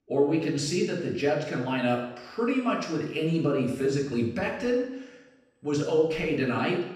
or we can see that the Jets can line up pretty much with anybody physically. Becton was okay tonight.